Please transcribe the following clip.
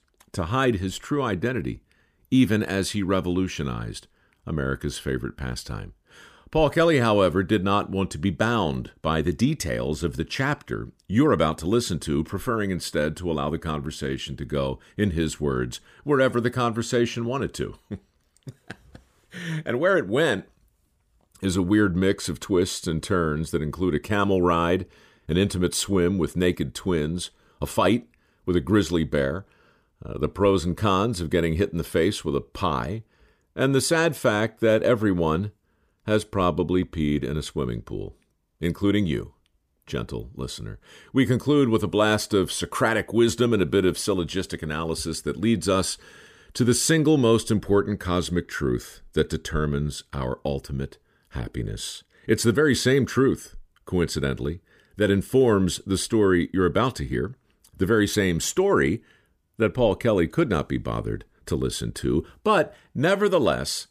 to hide his true identity, even as he revolutionized America's favorite pastime. Paul Kelly, however, did not want to be bound by the details of the chapter you're about to listen to, preferring instead to allow the conversation to go, in his words, wherever the conversation wanted to. and where it went is a weird mix of twists and turns that include a camel ride. An intimate swim with naked twins, a fight with a grizzly bear, uh, the pros and cons of getting hit in the face with a pie, and the sad fact that everyone has probably peed in a swimming pool, including you, gentle listener. We conclude with a blast of Socratic wisdom and a bit of syllogistic analysis that leads us to the single most important cosmic truth that determines our ultimate happiness. It's the very same truth, coincidentally. That informs the story you're about to hear, the very same story that Paul Kelly could not be bothered to listen to, but nevertheless